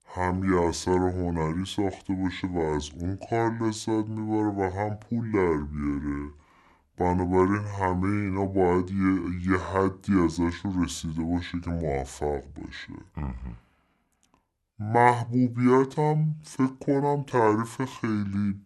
هم یه اثر هنری ساخته باشه و از اون کار لذت میبره و هم پول در بیاره بنابراین همه اینا باید یه, یه حدی ازش رو رسیده باشه که موفق باشه هم. محبوبیت هم فکر کنم تعریف خیلی